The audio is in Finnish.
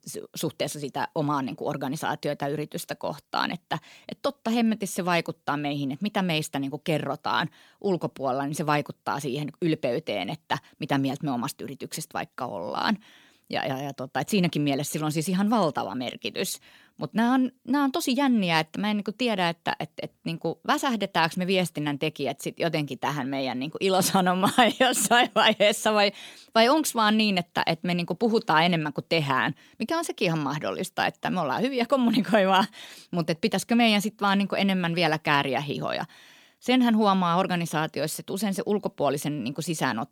suhteessa sitä omaa niin kuin organisaatioita yritystä kohtaan, että, että totta hemmetissä se vaikuttaa meihin, että mitä meistä niin kuin kerrotaan ulkopuolella, niin se vaikuttaa siihen ylpeyteen, että mitä mieltä me omasta yrityksestä vaikka ollaan. Ja, ja, ja tuota, et siinäkin mielessä sillä on siis ihan valtava merkitys. Mutta nämä on, on tosi jänniä, että mä en niinku tiedä, että et, et niinku väsähdetäänkö me viestinnän tekijät sitten jotenkin tähän meidän niinku ilosanomaan jossain vaiheessa vai, vai onko vaan niin, että et me niinku puhutaan enemmän kuin tehdään, mikä on sekin ihan mahdollista, että me ollaan hyviä kommunikoimaan, mutta pitäisikö meidän sitten vaan niinku enemmän vielä kääriä hihoja hän huomaa organisaatioissa, että usein se ulkopuolisen niin